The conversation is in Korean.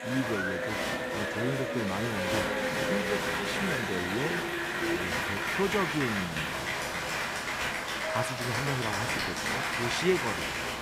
이 외에도 정말 좋은 곡들 많이 남긴 1980년대의 뭐 대표적인, 어, 가수 중에 한 명이라고 할수 있겠죠 도시의 거리